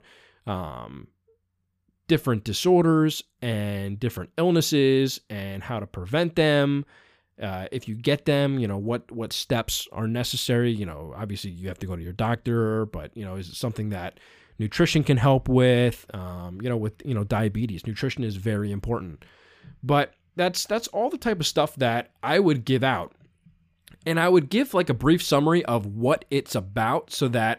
um, different disorders and different illnesses and how to prevent them uh, if you get them you know what what steps are necessary you know obviously you have to go to your doctor but you know is it something that nutrition can help with um, you know with you know diabetes nutrition is very important but that's that's all the type of stuff that i would give out and i would give like a brief summary of what it's about so that